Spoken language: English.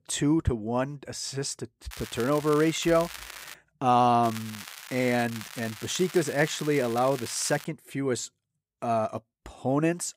two to one assist to, to turnover ratio. Um, and, and Bashik does actually allow the second fewest uh, opponents'